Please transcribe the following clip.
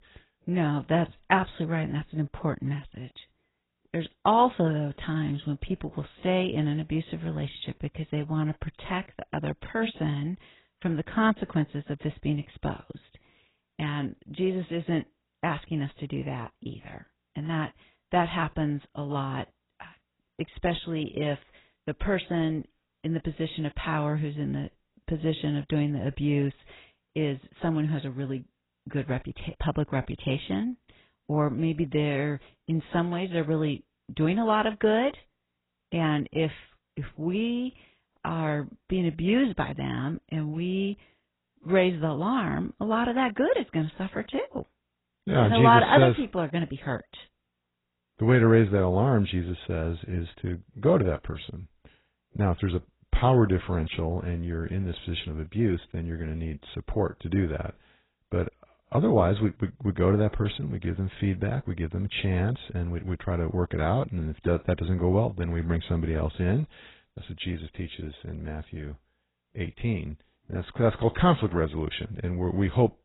no that's absolutely right and that's an important message there's also though times when people will stay in an abusive relationship because they want to protect the other person from the consequences of this being exposed and jesus isn't asking us to do that either and that that happens a lot especially if the person in the position of power who's in the position of doing the abuse is someone who has a really Good reputation, public reputation, or maybe they're in some ways they're really doing a lot of good. And if if we are being abused by them and we raise the alarm, a lot of that good is going to suffer too. Yeah, a lot of other people are going to be hurt. The way to raise that alarm, Jesus says, is to go to that person. Now, if there's a power differential and you're in this position of abuse, then you're going to need support to do that, but. Otherwise, we, we we go to that person, we give them feedback, we give them a chance, and we, we try to work it out. And if that doesn't go well, then we bring somebody else in. That's what Jesus teaches in Matthew eighteen, and that's that's called conflict resolution. And we we hope